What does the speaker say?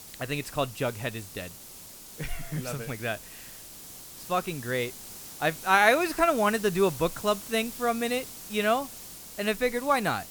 I think it's called Jughead is Dead, something it. like that. It's fucking great. I I always kind of wanted to do a book club thing for a minute, you know? And I figured why not?